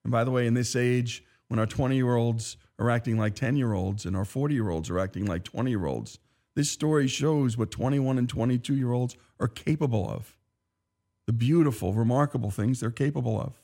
And by the way, in this age, when our 20 year olds are acting like ten-year-olds, and our forty-year-olds are acting like twenty-year-olds. This story shows what twenty-one and twenty-two-year-olds are capable of—the beautiful, remarkable things they're capable of.